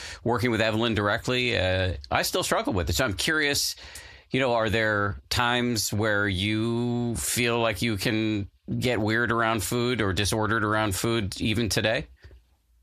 working with Evelyn directly, uh, I still struggle with it. So I'm curious, you know, are there times where you feel like you can get weird around food or disordered around food even today?